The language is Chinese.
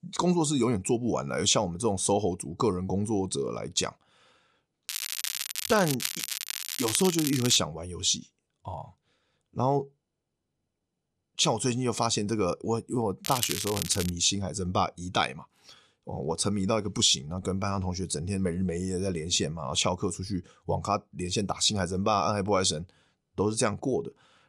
工作是永远做不完的。像我们这种 soho 族个人工作者来讲，但有时候就是一直会想玩游戏啊、哦。然后像我最近又发现这个，我因为我大学的时候很沉迷《星海争霸一代》嘛。哦，我沉迷到一个不行，然后跟班上同学整天没日没夜在连线嘛，然后翘课出去网咖连线打《星海争霸》《暗黑破坏神》，都是这样过的